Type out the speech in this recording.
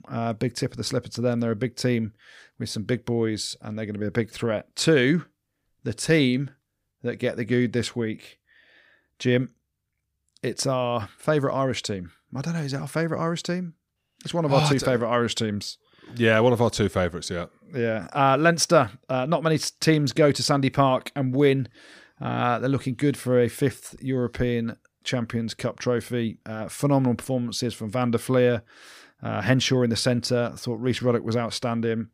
Uh, big tip of the slipper to them. They're a big team with some big boys, and they're going to be a big threat. too. The team that get the good this week, Jim, it's our favourite Irish team. I don't know, is it our favourite Irish team? It's one of oh, our two d- favourite Irish teams. Yeah, one of our two favourites. Yeah. Yeah. Uh, Leinster. Uh, not many teams go to Sandy Park and win. Uh, they're looking good for a fifth European Champions Cup trophy. Uh, phenomenal performances from Van der Flier, uh, Henshaw in the centre. I Thought Reese Ruddock was outstanding.